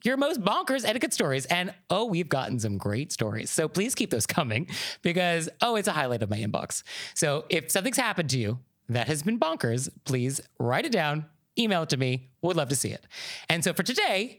your most bonkers etiquette stories. And oh, we've gotten some great stories. So, please keep those coming because oh, it's a highlight of my inbox. So, if something's happened to you that has been bonkers, please write it down, email it to me. Would love to see it. And so, for today,